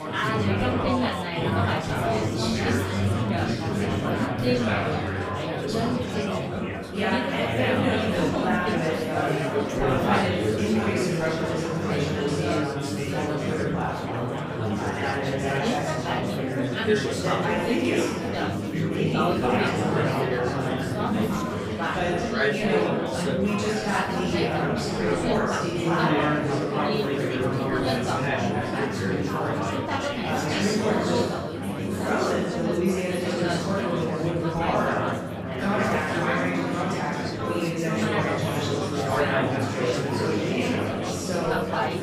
in meddling in the political sphere and using disinformation in that context—that was a great article. This one, eh, but yeah, and but you know, you couple that with um, the kind of increase in Russian disinformation we're seeing on the former Twitter platform, uh, now known as X—I still call it Twitter—that I think is maybe by design um but you know we just had the um, supreme court steve vladik who is a, a really great con law professor and an expert at the supreme court um, the supreme court has just f- frozen the louisiana district's court ruling that would have barred contacts wide range of contacts between executive branch officials the biden administration and social media companies so